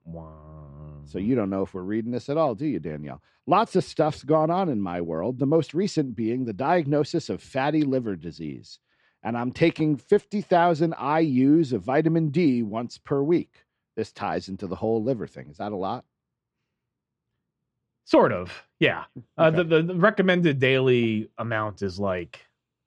wah. So, you don't know if we're reading this at all, do you, Danielle? Lots of stuff's gone on in my world, the most recent being the diagnosis of fatty liver disease. And I'm taking 50,000 IUs of vitamin D once per week. This ties into the whole liver thing. Is that a lot? Sort of. Yeah. Okay. Uh, the, the, the recommended daily amount is like